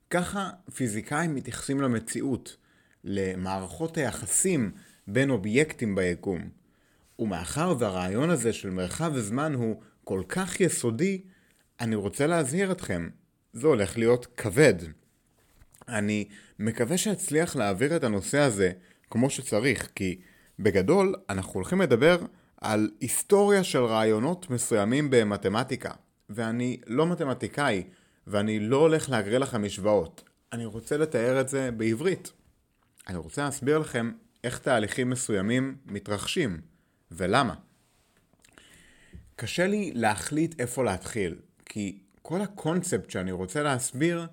ככה פיזיקאים מתייחסים למציאות, למערכות היחסים בין אובייקטים ביקום. ומאחר והרעיון הזה של מרחב וזמן הוא כל כך יסודי, אני רוצה להזהיר אתכם, זה הולך להיות כבד. אני מקווה שאצליח להעביר את הנושא הזה כמו שצריך, כי בגדול אנחנו הולכים לדבר על היסטוריה של רעיונות מסוימים במתמטיקה, ואני לא מתמטיקאי, ואני לא הולך להגריל לכם משוואות, אני רוצה לתאר את זה בעברית. אני רוצה להסביר לכם איך תהליכים מסוימים מתרחשים, ולמה. קשה לי להחליט איפה להתחיל, כי כל הקונספט שאני רוצה להסביר